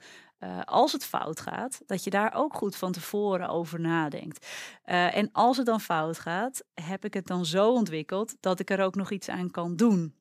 uh, als het fout gaat, dat je daar ook goed van tevoren over nadenkt. Uh, en als het dan fout gaat, heb ik het dan zo ontwikkeld dat ik er ook nog iets aan kan doen.